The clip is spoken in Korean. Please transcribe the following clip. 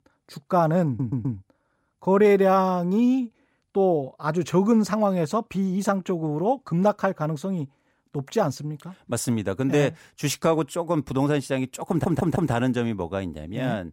주가는 거래량이 또 아주 적은 상황에서 비 이상적으로 급락할 가능성이 높지 않습니까? 맞습니다. 근데 네. 주식하고 조금 부동산 시장이 조금 다른 점이 뭐가 있냐면